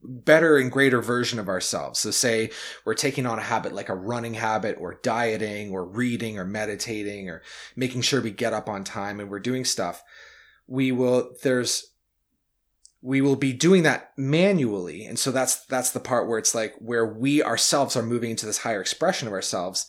better and greater version of ourselves so say we're taking on a habit like a running habit or dieting or reading or meditating or making sure we get up on time and we're doing stuff we will there's we will be doing that manually and so that's that's the part where it's like where we ourselves are moving into this higher expression of ourselves